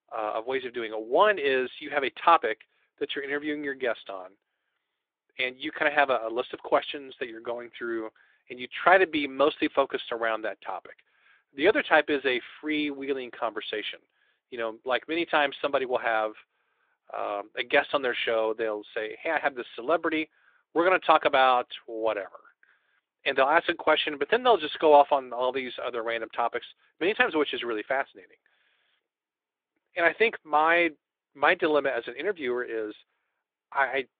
uh, of ways of doing it. One is you have a topic that you're interviewing your guest on, and you kind of have a, a list of questions that you're going through, and you try to be mostly focused around that topic. The other type is a freewheeling conversation. You know, like many times somebody will have um, a guest on their show, they'll say, Hey, I have this celebrity. We're going to talk about whatever. And they'll ask a question, but then they'll just go off on all these other random topics, many times, which is really fascinating. And I think my my dilemma as an interviewer is I